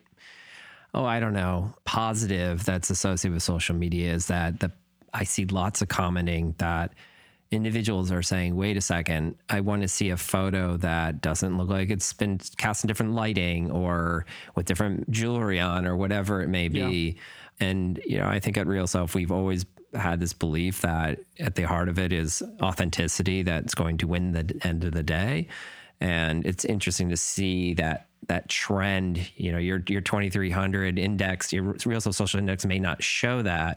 oh i don't know positive that's associated with social media is that that i see lots of commenting that individuals are saying wait a second i want to see a photo that doesn't look like it's been cast in different lighting or with different jewelry on or whatever it may be yeah. and you know i think at real self we've always had this belief that at the heart of it is authenticity that's going to win the end of the day and it's interesting to see that that trend you know your your 2300 index your real self social index may not show